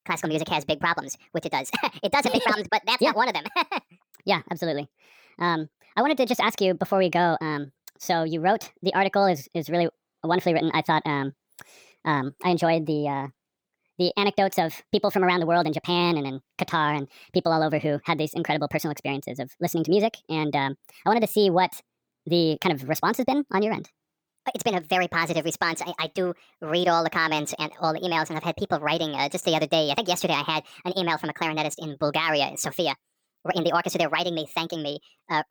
classical music has big problems, which it does. it does have big problems, but that's yeah. not one of them. yeah, absolutely. Um, I wanted to just ask you before we go. Um, so you wrote the article is is really wonderfully written. I thought um, um, I enjoyed the uh, the anecdotes of people from around the world, in Japan and in Qatar, and people all over who had these incredible personal experiences of listening to music. And um, I wanted to see what the kind of response has been on your end. It's been a very positive response. I, I do. Read all the comments and all the emails, and I've had people writing. Uh, just the other day, I think yesterday, I had an email from a clarinetist in Bulgaria, in Sofia, in the orchestra. They're writing me, thanking me uh,